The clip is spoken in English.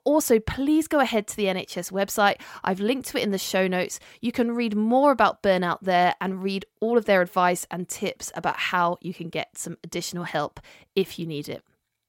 also please go ahead to the NHS website. I've linked to it in the show notes. You can read more about burnout there and read all of their advice and tips about how you can get some additional help if you need it.